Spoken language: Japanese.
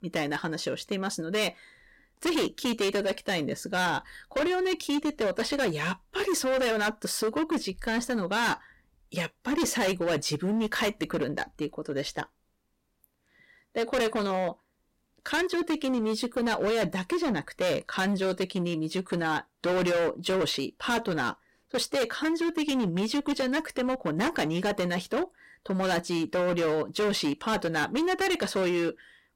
たいな話をしていますので、ぜひ聞いていただきたいんですが、これをね、聞いてて私がやっぱりそうだよなとすごく実感したのが、やっぱり最後は自分に帰ってくるんだっていうことでした。で、これこの、感情的に未熟な親だけじゃなくて、感情的に未熟な同僚、上司、パートナー。そして、感情的に未熟じゃなくても、こう、なんか苦手な人。友達、同僚、上司、パートナー。みんな誰かそういう